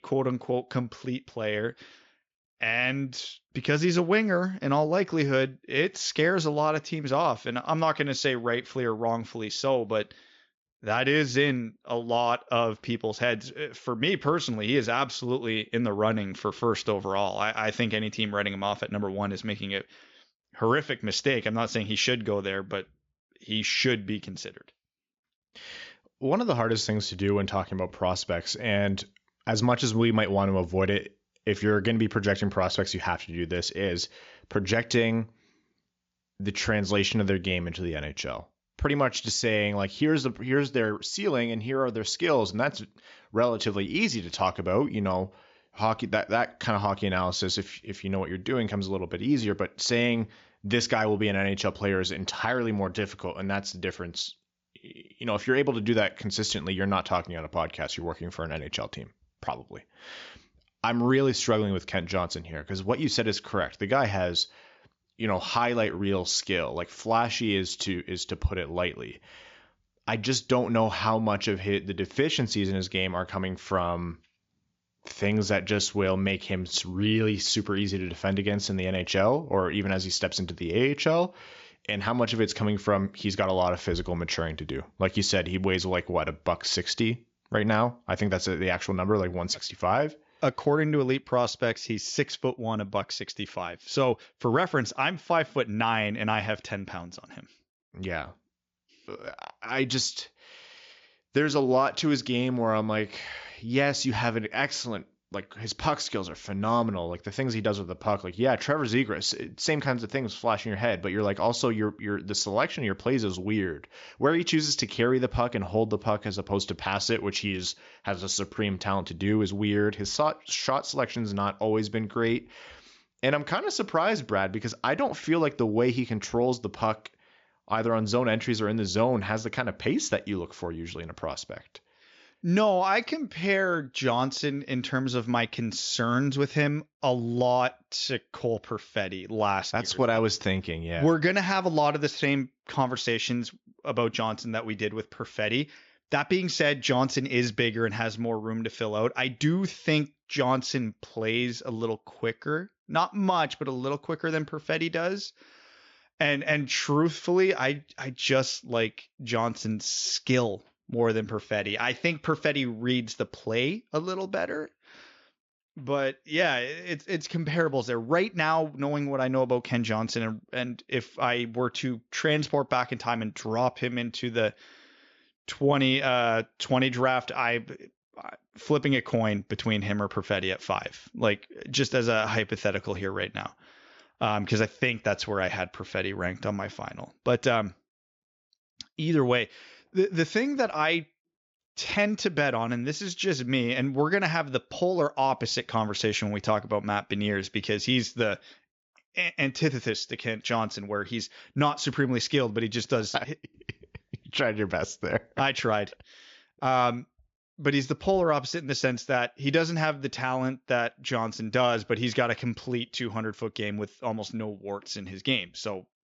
quote unquote complete player. And because he's a winger in all likelihood, it scares a lot of teams off. And I'm not going to say rightfully or wrongfully so, but that is in a lot of people's heads. For me personally, he is absolutely in the running for first overall. I-, I think any team writing him off at number one is making a horrific mistake. I'm not saying he should go there, but he should be considered. One of the hardest things to do when talking about prospects, and as much as we might want to avoid it, if you're going to be projecting prospects, you have to do this: is projecting the translation of their game into the NHL. Pretty much, just saying like, here's the here's their ceiling, and here are their skills, and that's relatively easy to talk about. You know, hockey that that kind of hockey analysis, if if you know what you're doing, comes a little bit easier. But saying this guy will be an NHL player is entirely more difficult, and that's the difference. You know, if you're able to do that consistently, you're not talking on a podcast; you're working for an NHL team, probably. I'm really struggling with Kent Johnson here because what you said is correct. The guy has, you know, highlight real skill, like flashy is to is to put it lightly. I just don't know how much of his, the deficiencies in his game are coming from things that just will make him really super easy to defend against in the NHL or even as he steps into the AHL, and how much of it's coming from he's got a lot of physical maturing to do. Like you said, he weighs like what a buck sixty right now. I think that's the actual number, like one sixty-five. According to Elite Prospects, he's six foot one, a buck 65. So, for reference, I'm five foot nine and I have 10 pounds on him. Yeah. I just, there's a lot to his game where I'm like, yes, you have an excellent. Like his puck skills are phenomenal. Like the things he does with the puck. Like yeah, Trevor Zegris, same kinds of things flashing your head. But you're like also your your the selection of your plays is weird. Where he chooses to carry the puck and hold the puck as opposed to pass it, which he's has a supreme talent to do, is weird. His shot shot selection's not always been great. And I'm kind of surprised, Brad, because I don't feel like the way he controls the puck, either on zone entries or in the zone, has the kind of pace that you look for usually in a prospect no i compare johnson in terms of my concerns with him a lot to cole perfetti last that's year. what i was thinking yeah we're gonna have a lot of the same conversations about johnson that we did with perfetti that being said johnson is bigger and has more room to fill out i do think johnson plays a little quicker not much but a little quicker than perfetti does and and truthfully i i just like johnson's skill more than Perfetti, I think Perfetti reads the play a little better, but yeah, it's it's comparables there right now. Knowing what I know about Ken Johnson, and and if I were to transport back in time and drop him into the 20, uh, 20 draft, I flipping a coin between him or Perfetti at five, like just as a hypothetical here right now, because um, I think that's where I had Perfetti ranked on my final. But um, either way the thing that i tend to bet on and this is just me and we're going to have the polar opposite conversation when we talk about matt beniers because he's the antithesis to kent johnson where he's not supremely skilled but he just does you tried your best there i tried um, but he's the polar opposite in the sense that he doesn't have the talent that johnson does but he's got a complete 200-foot game with almost no warts in his game so